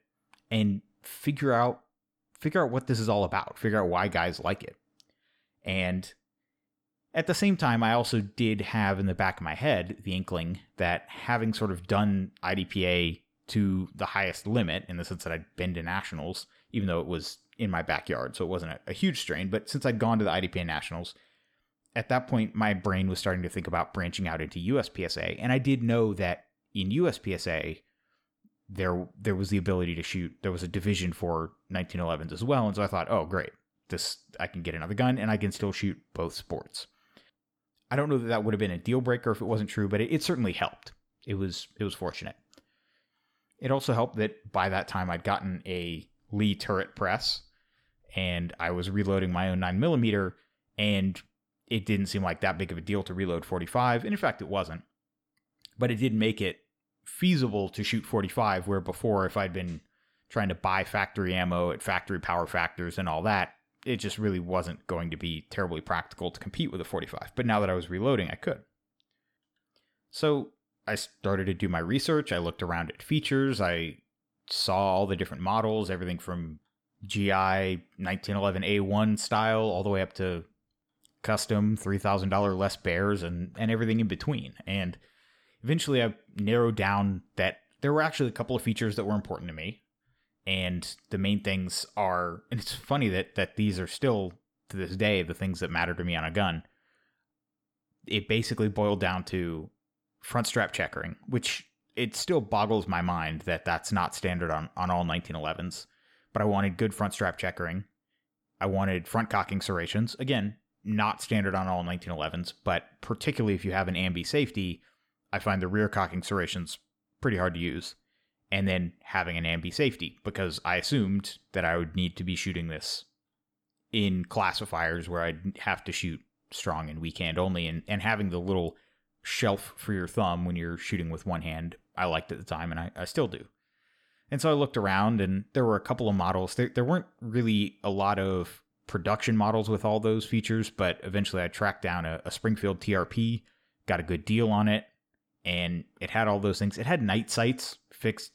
and figure out figure out what this is all about? Figure out why guys like it. And at the same time, I also did have in the back of my head the inkling that having sort of done IDPA to the highest limit, in the sense that I'd been to nationals, even though it was in my backyard, so it wasn't a, a huge strain. But since I'd gone to the IDPA nationals. At that point, my brain was starting to think about branching out into USPSA, and I did know that in USPSA, there there was the ability to shoot. There was a division for 1911s as well, and so I thought, oh, great! This I can get another gun, and I can still shoot both sports. I don't know that that would have been a deal breaker if it wasn't true, but it, it certainly helped. It was it was fortunate. It also helped that by that time I'd gotten a Lee turret press, and I was reloading my own nine mm and. It didn't seem like that big of a deal to reload 45, and in fact, it wasn't. But it did make it feasible to shoot 45, where before, if I'd been trying to buy factory ammo at factory power factors and all that, it just really wasn't going to be terribly practical to compete with a 45. But now that I was reloading, I could. So I started to do my research. I looked around at features. I saw all the different models, everything from GI 1911A1 style all the way up to custom three thousand dollar less bears and, and everything in between and eventually I narrowed down that there were actually a couple of features that were important to me and the main things are and it's funny that that these are still to this day the things that matter to me on a gun it basically boiled down to front strap checkering which it still boggles my mind that that's not standard on on all 1911s but I wanted good front strap checkering I wanted front cocking serrations again, not standard on all 1911s, but particularly if you have an ambi safety, I find the rear cocking serrations pretty hard to use. And then having an ambi safety, because I assumed that I would need to be shooting this in classifiers where I'd have to shoot strong and weak hand only, and, and having the little shelf for your thumb when you're shooting with one hand, I liked at the time, and I, I still do. And so I looked around, and there were a couple of models. There, there weren't really a lot of Production models with all those features, but eventually I tracked down a, a Springfield TRP, got a good deal on it, and it had all those things. It had night sights, fixed